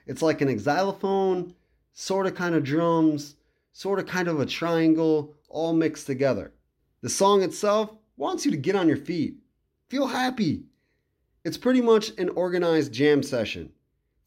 It's like an xylophone. Sort of kind of drums, sort of kind of a triangle all mixed together. The song itself wants you to get on your feet, feel happy. It's pretty much an organized jam session.